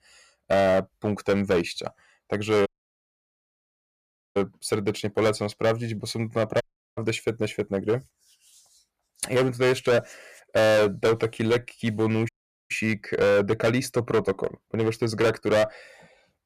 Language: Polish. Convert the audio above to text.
punktem wejścia. Także serdecznie polecam sprawdzić, bo są naprawdę świetne, świetne gry. Ja bym tutaj jeszcze. Dał taki lekki bonusik Decalisto Protocol, ponieważ to jest gra, która